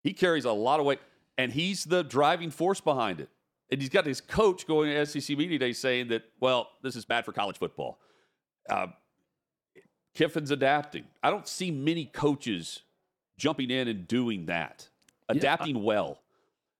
He carries a lot of weight, and he's the driving force behind it. And he's got his coach going to SEC media Day saying that, "Well, this is bad for college football. Uh, Kiffin's adapting. I don't see many coaches jumping in and doing that, adapting yeah, I- well.